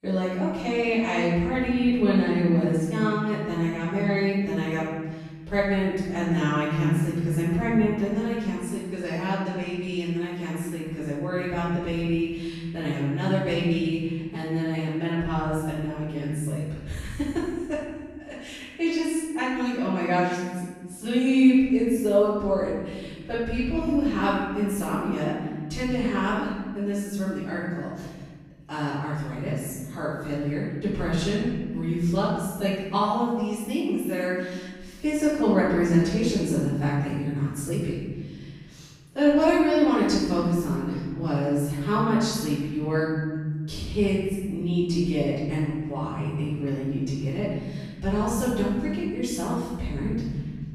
You're like, okay, I partied when I was young. Then I got married. Then I got pregnant. And now I can't sleep because I'm pregnant. And then I can't sleep because I had the baby. And then I can't sleep because I worry about the baby. Then I have another baby. And then I have menopause. And now I can't sleep. it just, I'm like, oh my gosh, sleep. It's so important. But people who have insomnia tend to have. And this is from the article uh, arthritis, heart failure, depression, reflux like all of these things that are physical representations of the fact that you're not sleeping. But what I really wanted to focus on was how much sleep your kids need to get and why they really need to get it. But also, don't forget yourself, parent.